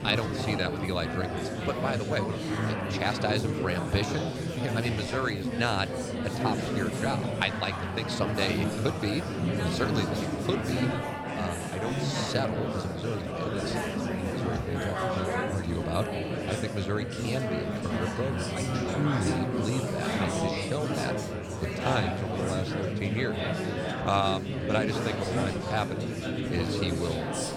I don't see that with Eli Drinkwitz. But by the way, what are we going to like chastise him for ambition? Yeah. I mean, Missouri is not a top tier job. I'd like to think someday it could be. I certainly think it could be. Uh, I don't settle as a Missouri fan. That's um, something the Missouri fans oftentimes will argue about. I think Missouri can be a premier program. I truly believe that, and it has shown that at times over the last 13 years. Um, but I just think what will wind up happening is he will.